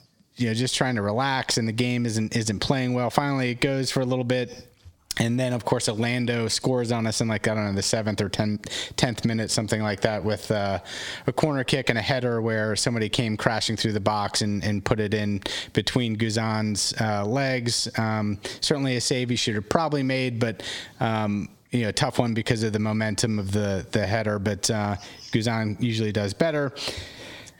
you know, just trying to relax and the game isn't isn't playing well. Finally, it goes for a little bit. And then, of course, a scores on us in, like, I don't know, the 7th or 10th tenth, tenth minute, something like that, with uh, a corner kick and a header where somebody came crashing through the box and, and put it in between Guzan's uh, legs. Um, certainly a save he should have probably made, but, um, you know, a tough one because of the momentum of the, the header. But uh, Guzan usually does better.